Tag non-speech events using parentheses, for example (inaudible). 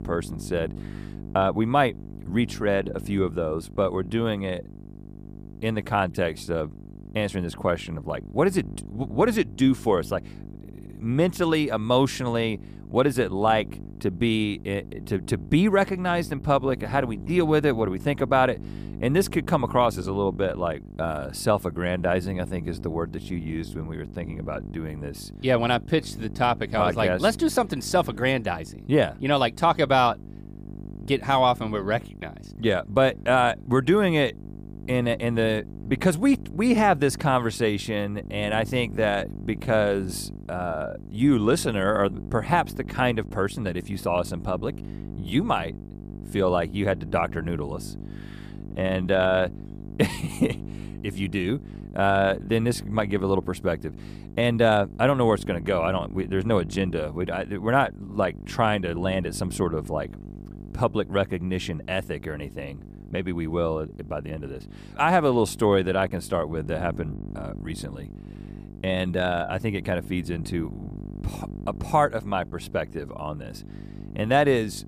person said. Uh, we might retread a few of those, but we're doing it in the context of answering this question of like, what is it? What does it do for us? Like, mentally, emotionally, what is it like? To be to to be recognized in public. How do we deal with it? What do we think about it? And this could come across as a little bit like uh, self-aggrandizing. I think is the word that you used when we were thinking about doing this. Yeah, when I pitched the topic, podcast. I was like, "Let's do something self-aggrandizing." Yeah, you know, like talk about get how often we're recognized. Yeah, but uh, we're doing it in in the because we we have this conversation, and I think that because. Uh, you listener are perhaps the kind of person that if you saw us in public you might feel like you had to doctor noodle us and uh, (laughs) if you do uh, then this might give a little perspective and uh, i don't know where it's going to go i don't we, there's no agenda I, we're not like trying to land at some sort of like public recognition ethic or anything maybe we will by the end of this i have a little story that i can start with that happened uh, recently and uh, I think it kind of feeds into p- a part of my perspective on this. And that is,